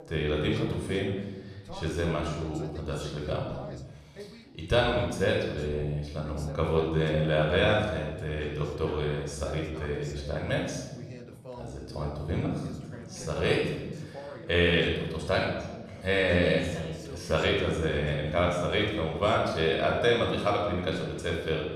ילדים חטופים, שזה משהו חדש לגמרי. איתנו נמצאת, ויש לנו כבוד לארח, את דוקטור שרית שטיינמץ. אז צהריים טובים לך, צורים טובים. דוקטור שטיינמץ. שרית. שרית, אז אני אקרא לך שרית, כמובן, שאת מדריכה בקליניקה של בית ספר